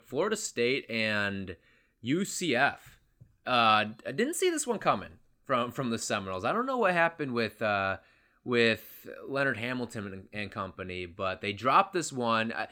Florida State and UCF. Uh, I didn't see this one coming from from the Seminoles. I don't know what happened with uh, with Leonard Hamilton and, and company, but they dropped this one. I